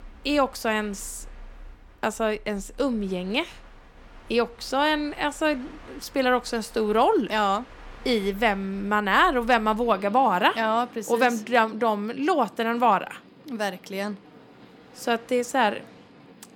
också ens, alltså ens umgänge är också en, alltså, spelar också en stor roll ja. i vem man är och vem man vågar vara. Ja, och vem de, de låter den vara. Verkligen. Så att det är så här, det